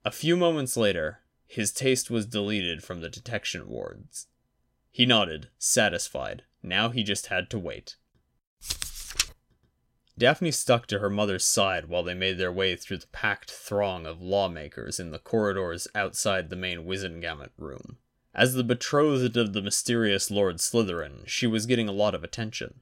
A few moments later, his taste was deleted from the detection wards. He nodded, satisfied. Now he just had to wait. Daphne stuck to her mother's side while they made their way through the packed throng of lawmakers in the corridors outside the main Wizen room. As the betrothed of the mysterious Lord Slytherin, she was getting a lot of attention.